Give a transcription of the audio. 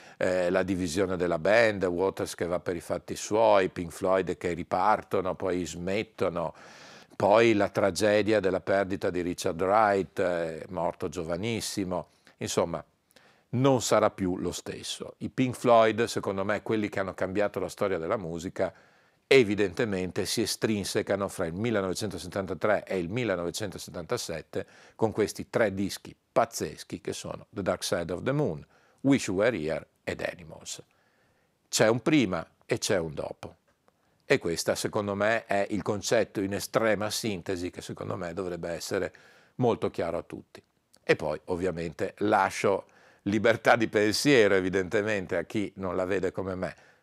Eh, la divisione della band, Waters che va per i fatti suoi, Pink Floyd che ripartono, poi smettono, poi la tragedia della perdita di Richard Wright, eh, morto giovanissimo, insomma, non sarà più lo stesso. I Pink Floyd, secondo me, quelli che hanno cambiato la storia della musica, evidentemente si estrinsecano fra il 1973 e il 1977 con questi tre dischi pazzeschi che sono The Dark Side of the Moon, Wish You Were Here, ed c'è un prima e c'è un dopo e questa secondo me è il concetto in estrema sintesi che secondo me dovrebbe essere molto chiaro a tutti e poi ovviamente lascio libertà di pensiero evidentemente a chi non la vede come me